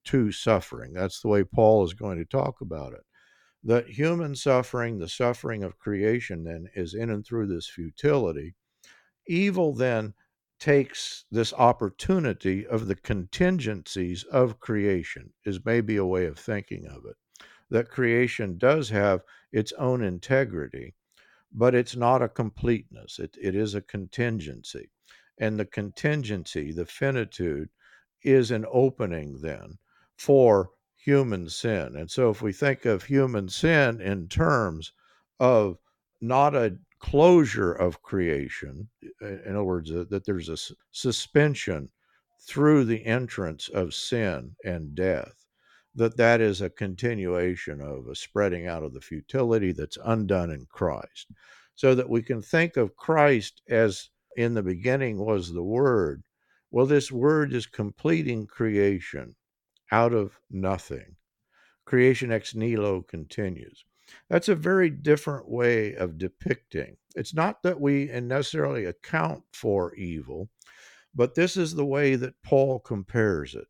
to suffering, that's the way Paul is going to talk about it. That human suffering, the suffering of creation, then is in and through this futility. Evil then takes this opportunity of the contingencies of creation, is maybe a way of thinking of it. That creation does have its own integrity. But it's not a completeness. It, it is a contingency. And the contingency, the finitude, is an opening then for human sin. And so, if we think of human sin in terms of not a closure of creation, in, in other words, that there's a suspension through the entrance of sin and death that that is a continuation of a spreading out of the futility that's undone in christ so that we can think of christ as in the beginning was the word well this word is completing creation out of nothing creation ex nihilo continues that's a very different way of depicting it's not that we necessarily account for evil but this is the way that paul compares it